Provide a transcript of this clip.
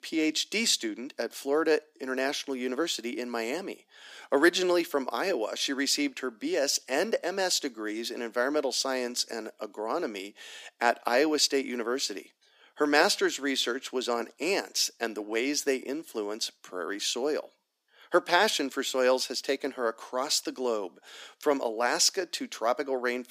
PhD student at Florida International University in Miami. Originally from Iowa, she received her BS and MS degrees in environmental science and agronomy at Iowa State University. Her master's research was on ants and the ways they influence prairie soil. Her passion for soils has taken her across the globe from Alaska to tropical